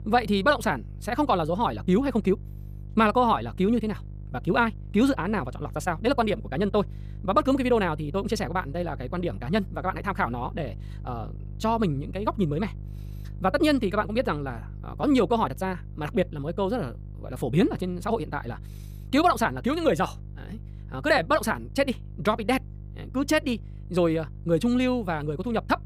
Vậy thì bất động sản sẽ không còn là dấu hỏi là cứu hay không cứu Mà là câu hỏi là cứu như thế nào Và cứu ai Cứu dự án nào và chọn lọc ra sao Đấy là quan điểm của cá nhân tôi và bất cứ một cái video nào thì tôi cũng chia sẻ với các bạn đây là cái quan điểm cá nhân và các bạn hãy tham khảo nó để uh, cho mình những cái góc nhìn mới mẻ. Và tất nhiên thì các bạn cũng biết rằng là uh, có nhiều câu hỏi đặt ra mà đặc biệt là một cái câu rất là gọi là phổ biến ở trên xã hội hiện tại là cứu bất động sản là cứu những người giàu. Đấy. Uh, cứ để bất động sản chết đi. Drop it dead. Uh, cứ chết đi. Rồi uh, người trung lưu và người có thu nhập thấp